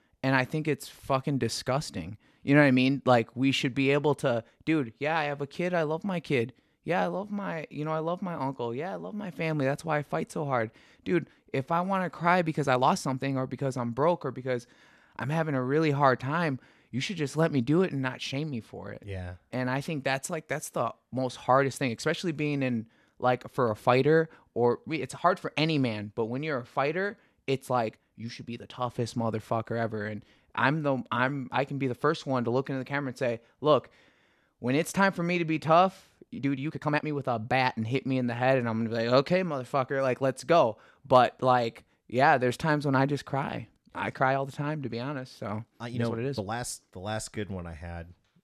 And I think it's fucking disgusting. You know what I mean? Like, we should be able to, dude, yeah, I have a kid. I love my kid. Yeah, I love my, you know, I love my uncle. Yeah, I love my family. That's why I fight so hard. Dude, if I want to cry because I lost something or because I'm broke or because I'm having a really hard time, you should just let me do it and not shame me for it. Yeah. And I think that's like, that's the most hardest thing, especially being in... Like for a fighter or it's hard for any man, but when you're a fighter, it's like you should be the toughest motherfucker ever. And I'm the I'm I can be the first one to look into the camera and say, Look, when it's time for me to be tough, dude, you could come at me with a bat and hit me in the head and I'm gonna be like, Okay, motherfucker, like let's go. But like, yeah, there's times when I just cry. I cry all the time to be honest. So I uh, you and know what it is. The last the last good one I had,